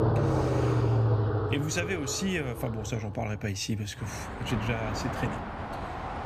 Et vous savez aussi, enfin euh, bon, ça j'en parlerai pas ici parce que pff, j'ai déjà assez traîné. Euh,